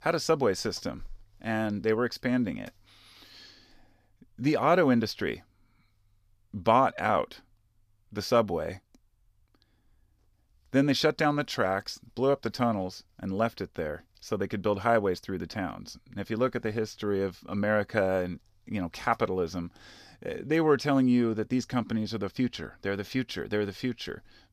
had a subway system and they were expanding it. The auto industry bought out the subway. Then they shut down the tracks, blew up the tunnels and left it there so they could build highways through the towns. And if you look at the history of America and you know capitalism, they were telling you that these companies are the future. They're the future. They're the future.